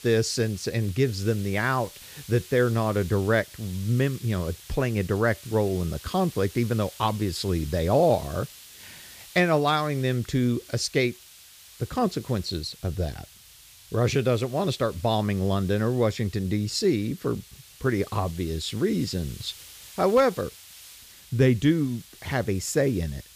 this and, and gives them the out that they're not a direct, mem- you know, playing a direct role in the conflict, even though obviously they are, and allowing them to escape the consequences of that. Russia doesn't want to start bombing London or Washington, D.C. for pretty obvious reasons. However, they do have a say in it.